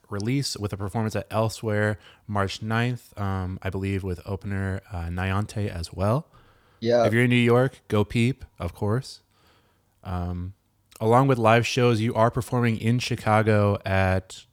release with a performance at Elsewhere March 9th, um, I believe with opener uh Nyonte as well. Yeah. If you're in New York, go peep, of course. Um Along with live shows, you are performing in Chicago at